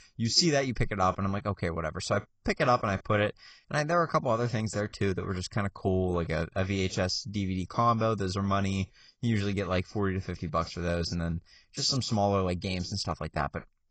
you see that, you pick it up, and I'm like, okay, whatever. So I pick it up and I put it. And I, there were a couple other things there too that were just kind of cool, like a a VHS DVD combo. Those are money. You usually get like forty to fifty bucks for those, and then just some smaller like games and stuff like that. But